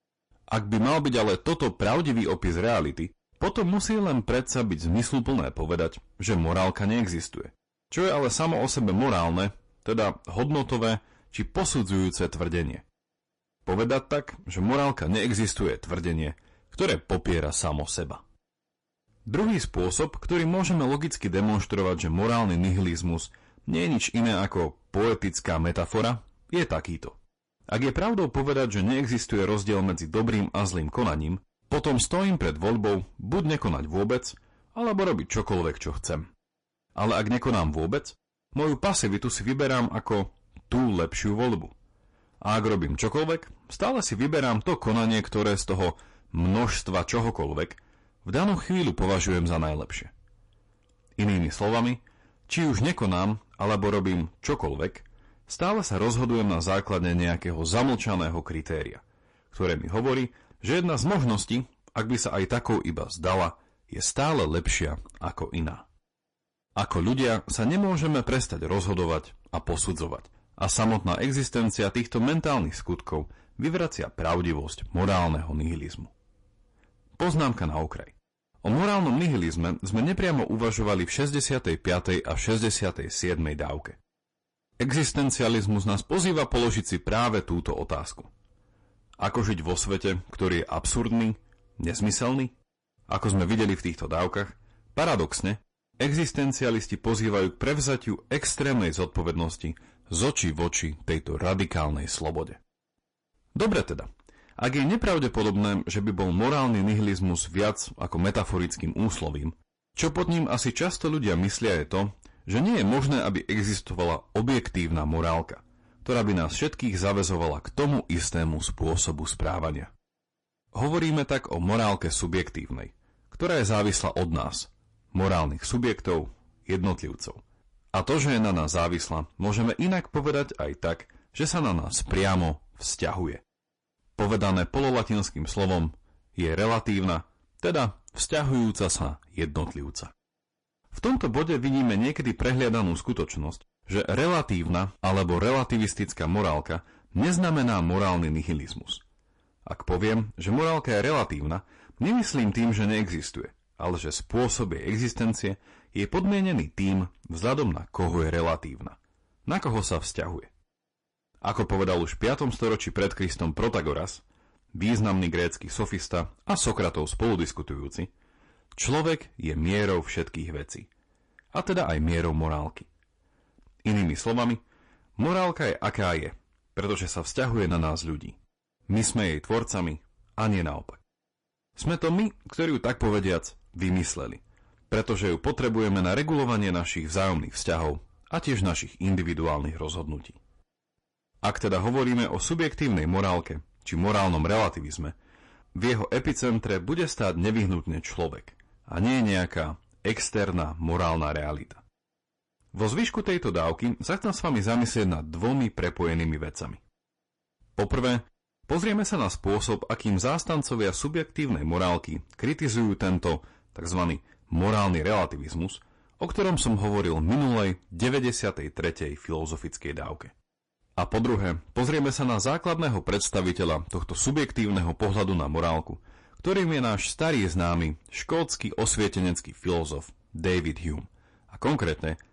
Ak by mal byť ale toto pravdivý opis reality, potom musí len predsa byť zmysluplné povedať, že morálka neexistuje. Čo je ale samo o sebe morálne, teda hodnotové či posudzujúce tvrdenie. Povedať tak, že morálka neexistuje, tvrdenie, ktoré popiera samo seba. Druhý spôsob, ktorý môžeme logicky demonstrovať, že morálny nihilizmus nie je nič iné ako poetická metafora, je takýto. Ak je pravdou povedať, že neexistuje rozdiel medzi dobrým a zlým konaním, potom stojím pred voľbou buď nekonať vôbec, alebo robiť čokoľvek, čo chcem. Ale ak nekonám vôbec, moju pasivitu si vyberám ako tú lepšiu voľbu. A ak robím čokoľvek, stále si vyberám to konanie, ktoré z toho množstva čohokoľvek v danú chvíľu považujem za najlepšie. Inými slovami, či už nekonám, alebo robím čokoľvek, Stále sa rozhodujem na základe nejakého zamlčaného kritéria, ktoré mi hovorí, že jedna z možností, ak by sa aj takou iba zdala, je stále lepšia ako iná. Ako ľudia sa nemôžeme prestať rozhodovať a posudzovať a samotná existencia týchto mentálnych skutkov vyvracia pravdivosť morálneho nihilizmu. Poznámka na okraj. O morálnom nihilizme sme nepriamo uvažovali v 65. a 67. dávke. Existencializmus nás pozýva položiť si práve túto otázku. Ako žiť vo svete, ktorý je absurdný, nezmyselný? Ako sme videli v týchto dávkach, paradoxne, existencialisti pozývajú k prevzatiu extrémnej zodpovednosti z očí v oči tejto radikálnej slobode. Dobre teda, ak je nepravdepodobné, že by bol morálny nihilizmus viac ako metaforickým úslovím, čo pod ním asi často ľudia myslia je to, že nie je možné, aby existovala objektívna morálka, ktorá by nás všetkých zavezovala k tomu istému spôsobu správania. Hovoríme tak o morálke subjektívnej, ktorá je závislá od nás, morálnych subjektov, jednotlivcov. A to, že je na nás závislá, môžeme inak povedať aj tak, že sa na nás priamo vzťahuje. Povedané pololatinským slovom je relatívna, teda vzťahujúca sa jednotlivca. V tomto bode vidíme niekedy prehliadanú skutočnosť, že relatívna alebo relativistická morálka neznamená morálny nihilizmus. Ak poviem, že morálka je relatívna, nemyslím tým, že neexistuje, ale že spôsob jej existencie je podmienený tým, vzhľadom na koho je relatívna, na koho sa vzťahuje. Ako povedal už v 5. storočí pred Kristom Pr. Protagoras, významný grécky sofista a Sokratov spoludiskutujúci, Človek je mierou všetkých vecí. A teda aj mierou morálky. Inými slovami, morálka je aká je, pretože sa vzťahuje na nás ľudí. My sme jej tvorcami a nie naopak. Sme to my, ktorí ju tak povediac vymysleli, pretože ju potrebujeme na regulovanie našich vzájomných vzťahov a tiež našich individuálnych rozhodnutí. Ak teda hovoríme o subjektívnej morálke či morálnom relativizme, v jeho epicentre bude stáť nevyhnutne človek, a nie je nejaká externá morálna realita. Vo zvyšku tejto dávky sa chcem s vami zamyslieť nad dvomi prepojenými vecami. Po prvé, pozrieme sa na spôsob, akým zástancovia subjektívnej morálky kritizujú tento tzv. morálny relativizmus, o ktorom som hovoril minulej 93. filozofickej dávke. A po druhé, pozrieme sa na základného predstaviteľa tohto subjektívneho pohľadu na morálku ktorým je náš starý známy škótsky osvietenecký filozof David Hume. A konkrétne